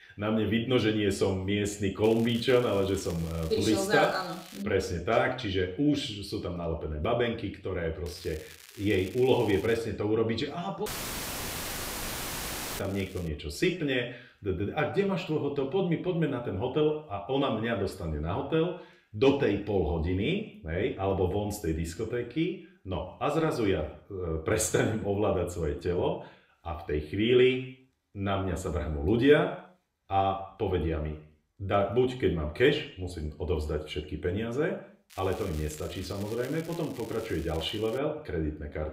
na mne vidno, že nie som miestny kolumbíčan, ale že som uh, turista. Za, Presne uh-huh. tak. Čiže už sú tam nalepené babenky, ktoré proste jej úlohou je presne to urobiť, že aha, pozri, tam niekto niečo sypne, da, da, da. a kde máš toho podmi poďme na ten hotel a ona mňa dostane na hotel do tej pol hodiny hej, alebo von z tej diskotéky, no a zrazu ja e, prestanem ovládať svoje telo a v tej chvíli na mňa sa vrhnú ľudia a povedia mi, da, buď keď mám cash, musím odovzdať všetky peniaze, ale to im nestačí samozrejme, potom pokračuje ďalší level, kreditné